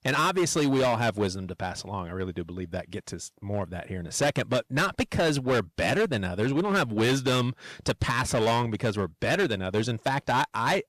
and obviously we all have wisdom to pass along I really do believe that get to more of that here in a second but not because we're better than others we don't have wisdom to pass along because we're better than others in fact i I,